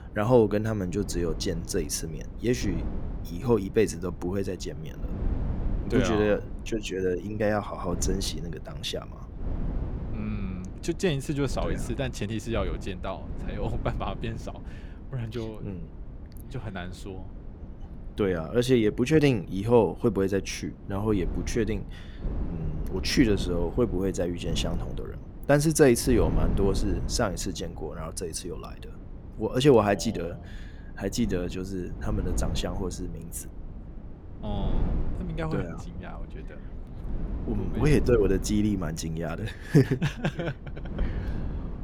然后我跟他们就只有见这一次面，也许以后一辈子都不会再见面了。你不觉得、啊、就觉得应该要好好珍惜那个当下吗？嗯，就见一次就少一次、啊，但前提是要有见到才有办法变少，不然就嗯，就很难说。对啊，而且也不确定以后会不会再去、嗯，然后也不确定，嗯，我去的时候会不会再遇见相同的人。但是这一次有蛮多是上一次见过，然后这一次又来的。我而且我还记得、哦，还记得就是他们的长相或是名字。哦、嗯，他们应该会很惊讶，啊、我觉得。我我也对我的记忆力蛮惊讶的